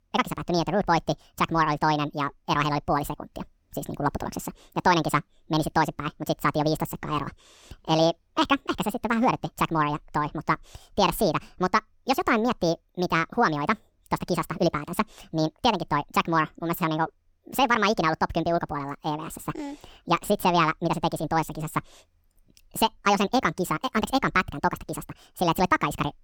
ekan kisa päättyi niin, että Root voitti, Jack Moore oli toinen, ja eroa heillä oli puoli sekuntia, siis niin kuin lopputuloksessa. Ja toinen kisa meni sitten toisinpäin, mutta sitten saatiin jo 15 sekkaa eroa. Eli ehkä, ehkä se sitten vähän hyödytti Jack Moore ja toi, mutta tiedä siitä. Mutta jos jotain miettii, mitä huomioita tuosta kisasta ylipäätänsä, niin tietenkin toi Jack Moore, mun mielestä se on niinku, se ei varmaan ikinä ollut top 10 ulkopuolella EVSssä. Mm. Ja sitten se vielä, mitä se teki siinä toisessa kisassa, se ajoi sen ekan kisa, eh, anteeksi, ekan pätkän tokasta kisasta, silleen, että sillä oli takaiskari